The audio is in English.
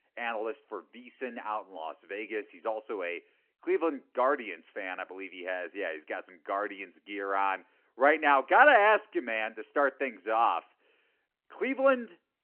analyst for Vison out in Las Vegas. He's also a Cleveland Guardians fan, I believe he has. Yeah, he's got some Guardians gear on. Right now, got to ask you, man, to start things off. Cleveland